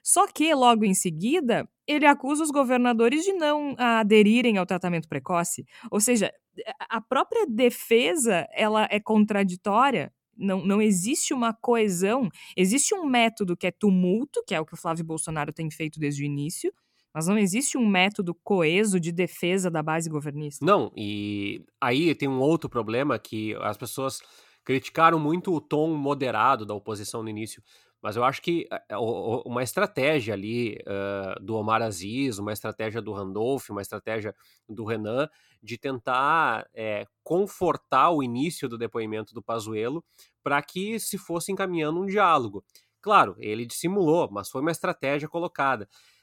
Só que logo em seguida ele acusa os governadores de não aderirem ao tratamento precoce, ou seja, a própria defesa ela é contraditória, não não existe uma coesão, existe um método que é tumulto, que é o que o Flávio Bolsonaro tem feito desde o início, mas não existe um método coeso de defesa da base governista. Não, e aí tem um outro problema que as pessoas Criticaram muito o tom moderado da oposição no início, mas eu acho que uma estratégia ali uh, do Omar Aziz, uma estratégia do Randolph, uma estratégia do Renan, de tentar é, confortar o início do depoimento do Pazuello para que se fosse encaminhando um diálogo. Claro, ele dissimulou, mas foi uma estratégia colocada.